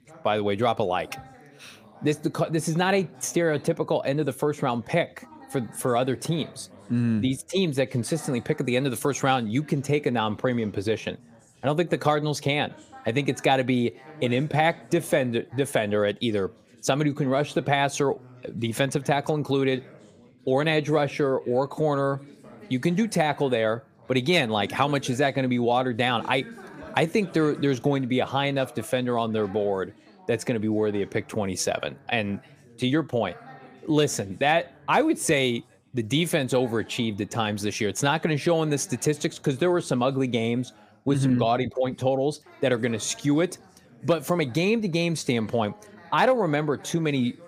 by the way, drop a like. This, this is not a stereotypical end of the first round pick for for other teams. Mm. These teams that consistently pick at the end of the first round, you can take a non premium position. I don't think the Cardinals can. I think it's got to be an impact defender. Defender at either. Somebody who can rush the passer, defensive tackle included, or an edge rusher or a corner, you can do tackle there. But again, like how much is that going to be watered down? I I think there there's going to be a high enough defender on their board that's going to be worthy of pick 27. And to your point, listen, that I would say the defense overachieved at times this year. It's not going to show in the statistics because there were some ugly games with mm-hmm. some gaudy point totals that are going to skew it. But from a game to game standpoint, I don't remember too many